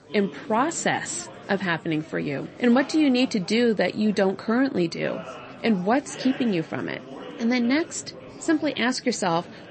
in process of happening for you? And what do you need to do that you don't currently do? And what's keeping you from it? And then next, Simply ask yourself